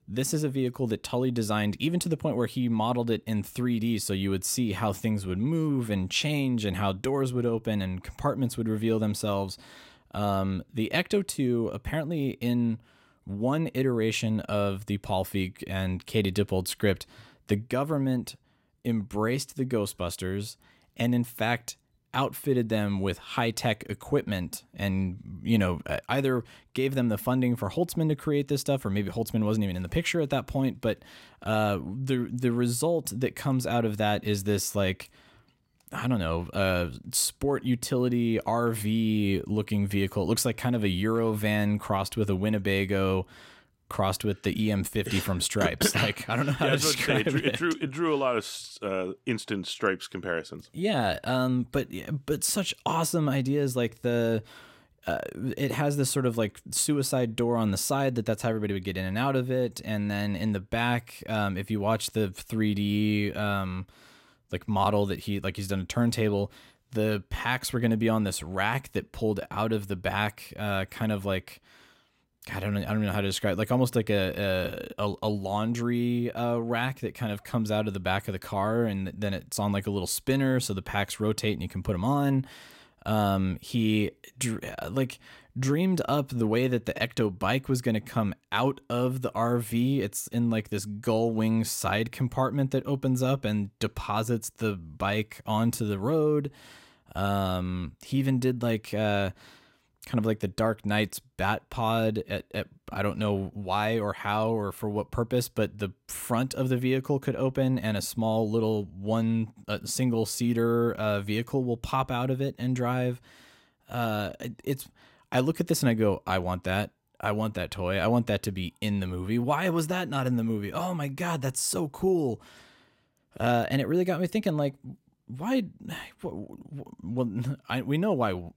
This is a vehicle that Tully designed, even to the point where he modeled it in three D, so you would see how things would move and change, and how doors would open and compartments would reveal themselves. Um, the Ecto Two, apparently in one iteration of the Paul Feig and Katie Dippold script, the government embraced the Ghostbusters and in fact outfitted them with high tech equipment and, you know, either gave them the funding for Holtzman to create this stuff or maybe Holtzman wasn't even in the picture at that point. But uh, the the result that comes out of that is this like. I don't know. Uh, sport utility RV looking vehicle. It looks like kind of a Eurovan crossed with a Winnebago, crossed with the EM50 from Stripes. like I don't know how yeah, to that's describe say it. Drew, it. It, drew, it drew a lot of uh, instant Stripes comparisons. Yeah, um, but but such awesome ideas. Like the uh, it has this sort of like suicide door on the side that that's how everybody would get in and out of it. And then in the back, um, if you watch the 3D. Um, like model that he like he's done a turntable. The packs were going to be on this rack that pulled out of the back, uh, kind of like I don't know, I don't know how to describe it. like almost like a a a laundry uh, rack that kind of comes out of the back of the car and then it's on like a little spinner so the packs rotate and you can put them on. Um, he like dreamed up the way that the Ecto bike was going to come out of the RV. It's in like this gull wing side compartment that opens up and deposits the bike onto the road. Um, he even did like, uh, kind Of, like, the Dark Knight's bat pod. At, at, I don't know why or how or for what purpose, but the front of the vehicle could open and a small, little one uh, single seater uh, vehicle will pop out of it and drive. Uh, it, it's, I look at this and I go, I want that, I want that toy, I want that to be in the movie. Why was that not in the movie? Oh my god, that's so cool! Uh, and it really got me thinking, like. Why, well, we know why